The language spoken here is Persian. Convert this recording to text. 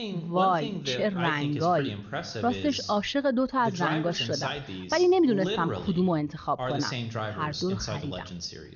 وای چه رنگایی. راستش عاشق دوتا از رنگاش شدم. ولی نمیدونستم کدومو انتخاب کنم. هر دو رو خریدم.